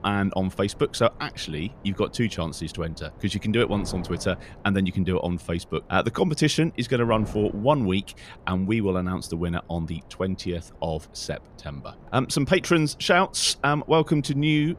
and on facebook. so actually, you've got two chances to enter because you can do it once on twitter and then you can do it on facebook. Uh, the competition is going to run for one week and we will announce the winner on the 20th of september. Um, some patrons, shouts. Um, welcome to new